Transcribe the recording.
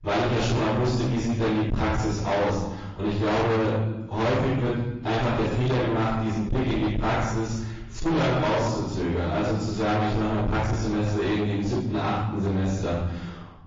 weil ich ja schon mal wusste, wie sieht denn die Praxis aus. Und ich glaube, häufig wird einfach der Fehler gemacht, diesen Blick in die Praxis zu lang rauszuzögern. Also zu sagen, ich mache mein Praxissemester irgendwie im siebten, achten Semester.